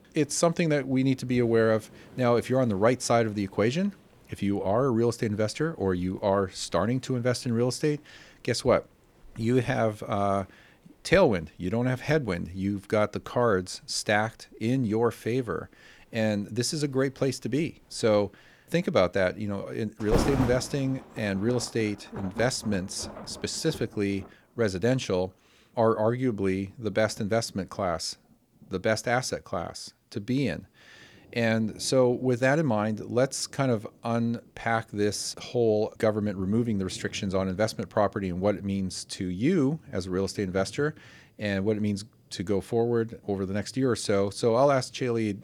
it's something that we need to be aware of. now, if you're on the right side of the equation, if you are a real estate investor or you are starting to invest in real estate, guess what? you have a uh, tailwind. you don't have headwind. you've got the cards stacked in your favor. and this is a great place to be. so think about that, you know, in real estate investing and real estate investments, specifically residential are arguably the best investment class, the best asset class to be in. And so with that in mind, let's kind of unpack this whole government removing the restrictions on investment property and what it means to you as a real estate investor and what it means to go forward over the next year or so. So I'll ask Chaley